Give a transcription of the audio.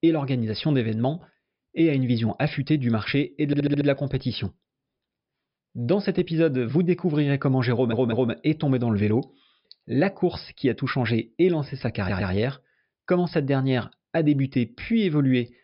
et l'organisation d'événements, et a une vision affûtée du marché et de la compétition. Dans cet épisode, vous découvrirez comment Jérôme est tombé dans le vélo, la course qui a tout changé et lancé sa carrière, comment cette dernière a débuté puis évolué